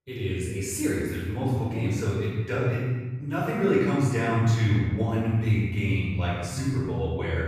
it is a series. There's multiple games, so it does it. Nothing really comes down to one big game like the Super Bowl, where